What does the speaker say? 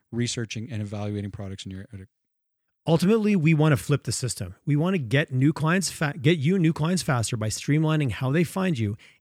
researching and evaluating products in your category. Ultimately, we want to flip the system. We want to get new clients, fa- get you new clients faster by streamlining how they find you